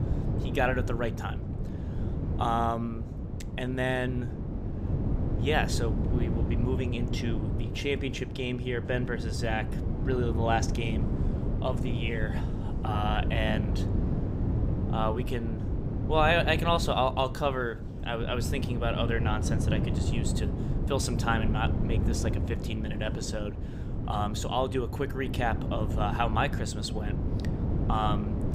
he got it at the right time. Um and then yeah, so we will be moving into the championship game here, Ben versus Zach, really the last game of the year. Uh, and uh, we can, well, I, I can also, I'll, I'll cover, I, w- I was thinking about other nonsense that I could just use to fill some time and not make this like a 15 minute episode. Um, so I'll do a quick recap of uh, how my Christmas went um,